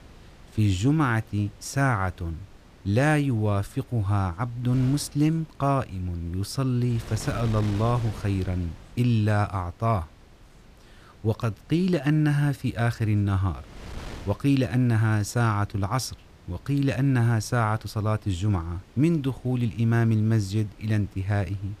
في الجمعة ساعة لا يوافقها عبد مسلم قائم يصلي فسأل الله خيرا إلا أعطاه وقد قيل أنها في آخر النهار وقيل أنها ساعة العصر وقيل أنها ساعة صلاة الجمعة من دخول الإمام المسجد إلى انتهائه